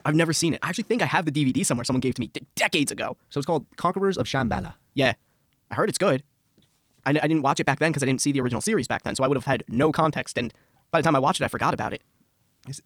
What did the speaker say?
I've never seen it. I actually think I have the DVD somewhere someone gave to me d- decades ago. So it's called Conquerors of Shambhala. Yeah. I heard it's good. I didn't watch it back then because I didn't see the original series back then. So I would have had no context. And by the time I watched it, I forgot about it.